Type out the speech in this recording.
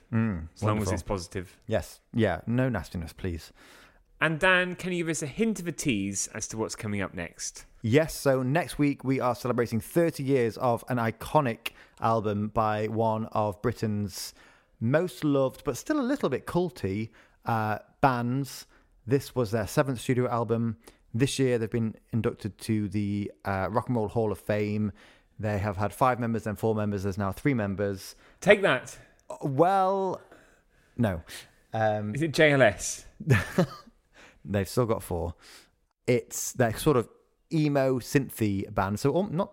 Mm, as wonderful. long as it's positive. Yes. Yeah. No nastiness, please. And Dan, can you give us a hint of a tease as to what's coming up next? Yes. So, next week, we are celebrating 30 years of an iconic album by one of Britain's most loved, but still a little bit culty, uh, bands. This was their seventh studio album. This year, they've been inducted to the uh, Rock and Roll Hall of Fame. They have had five members, then four members. There's now three members. Take that. Well, no. Um, Is it JLS? they've still got four. It's their sort of emo synthy band. So not